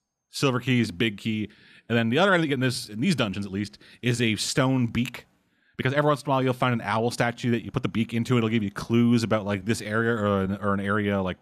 silver keys, big key, and then the other item that you get in, this, in these dungeons at least is a stone beak because every once in a while you'll find an owl statue that you put the beak into, it'll give you clues about like this area or an, or an area